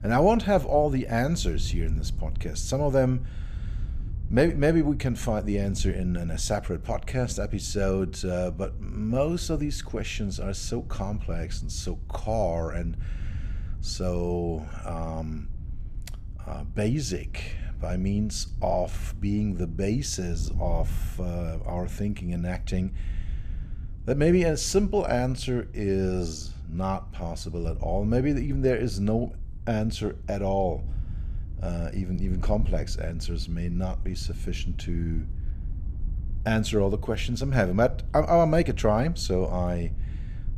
and I won't have all the answers here in this podcast. Some of them. Maybe maybe we can find the answer in, in a separate podcast episode. Uh, but most of these questions are so complex and so core and so um, uh, basic by means of being the basis of uh, our thinking and acting that maybe a simple answer is not possible at all. Maybe even there is no answer at all. Uh, even even complex answers may not be sufficient to answer all the questions I'm having but I'll make a try so I